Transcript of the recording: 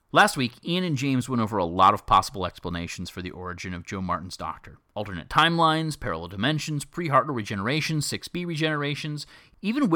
Last week, Ian and James went over a lot of possible explanations for the origin of Joe Martin's Doctor. Alternate timelines, parallel dimensions, pre heart regenerations, 6B regenerations, even